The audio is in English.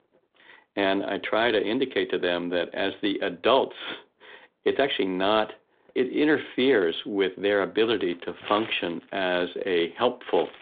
and i try to indicate to them that as the adults it's actually not it interferes with their ability to function as a helpful